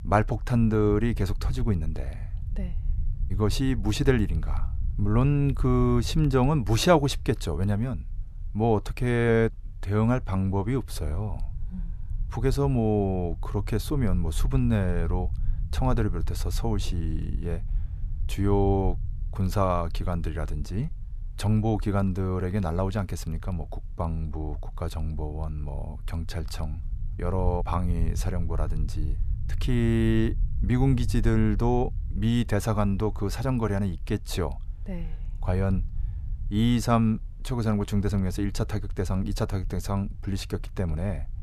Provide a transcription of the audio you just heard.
말폭탄들이 계속 터지고 있는데 네. 이것이 무시될 일인가? 물론 그 심정은 무시하고 싶겠죠. 왜냐하면 뭐 어떻게 대응할 방법이 없어요. 북에서 뭐 그렇게 쏘면 뭐 수분 내로 청와대를 비롯해서 서울시의 주요 군사 기관들이라든지 정보기관들에게 날라오지 않겠습니까? 뭐 국방부, 국가정보원, 뭐 경찰청 여러 방위 사령부라든지 특히 미군 기지들도 미 대사관도 그 사정거리 안에 있겠죠. 네. 과연 이삼 초기 사령부 중대성에서 일차 타격 대상, 이차 타격 대상 분리시켰기 때문에.